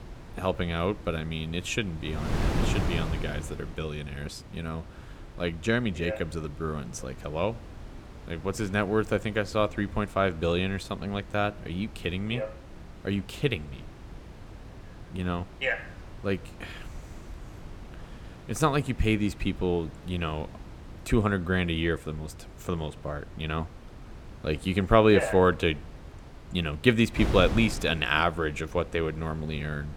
helping out but i mean it shouldn't be on them it should be on the guys that are billionaires you know like jeremy jacobs yeah. of the bruins like hello like what's his net worth i think i saw 3.5 billion or something like that are you kidding me yeah. are you kidding me you know yeah like it's not like you pay these people you know 200 grand a year for the most for the most part you know like you can probably yeah. afford to you know give these people at least an average of what they would normally earn